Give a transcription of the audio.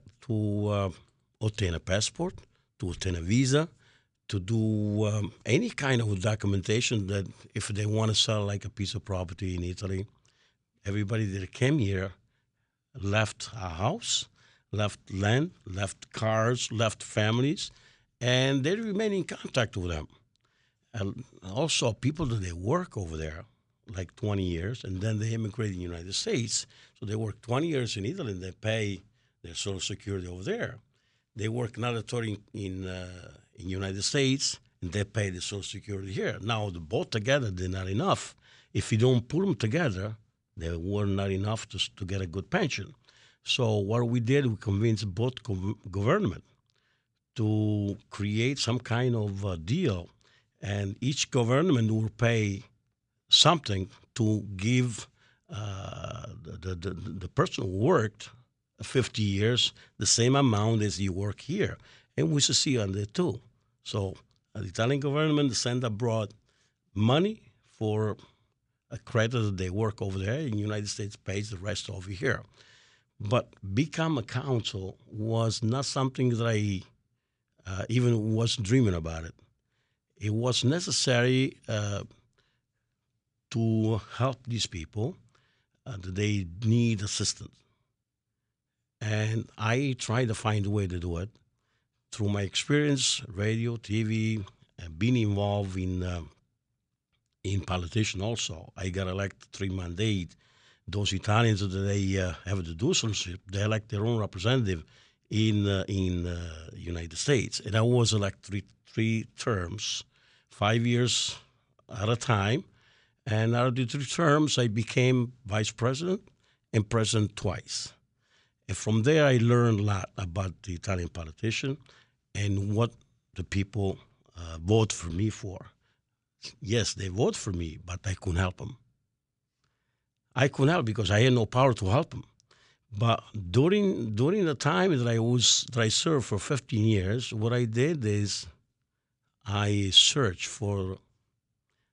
to uh, obtain a passport, to obtain a visa, to do um, any kind of documentation that if they want to sell like a piece of property in Italy, everybody that came here left a house, left land, left cars, left families, and they remain in contact with them. And also people that they work over there, like 20 years, and then they immigrated in the United States. So they work 20 years in Italy and they pay their Social Security over there. They work another tour in the uh, United States and they pay the Social Security here. Now, the both together, they're not enough. If you don't put them together, they were not enough to, to get a good pension. So what we did, we convinced both government to create some kind of a deal, and each government will pay something to give uh, the, the the person who worked 50 years the same amount as you he work here. And we should see on that too. So the Italian government sent abroad money for a credit that they work over there, in the United States pays the rest over here. But become a council was not something that I uh, even was dreaming about it. It was necessary... Uh, to help these people that they need assistance. And I try to find a way to do it through my experience, radio, TV, and being involved in, uh, in politician also. I got elected three mandate. those Italians that they uh, have the do something, they elect their own representative in, uh, in uh, United States. And I was elected three, three terms, five years at a time. And out of the three terms, I became vice president and president twice. And from there, I learned a lot about the Italian politician and what the people uh, vote for me for. Yes, they vote for me, but I couldn't help them. I couldn't help because I had no power to help them. But during during the time that I was that I served for fifteen years, what I did is I searched for.